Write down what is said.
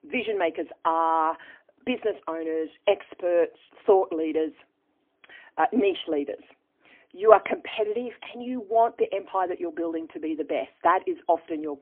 vision makers are business owners, experts, thought leaders, uh, niche leaders. You are competitive and you want the empire that you're building to be the best. That is often your